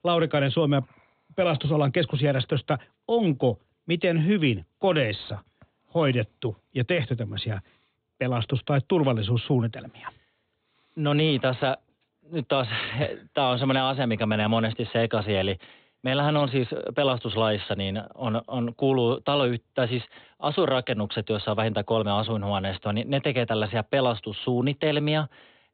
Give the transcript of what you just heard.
Laurikainen Suomen pelastusalan keskusjärjestöstä, onko miten hyvin kodeissa hoidettu ja tehty tämmöisiä pelastus- tai turvallisuussuunnitelmia? No niin, tässä nyt taas tämä on semmoinen asia, mikä menee monesti sekaisin. Se Eli meillähän on siis pelastuslaissa, niin on, on kuuluu taloyhtiö, siis asuinrakennukset, joissa on vähintään kolme asuinhuoneistoa, niin ne tekee tällaisia pelastussuunnitelmia.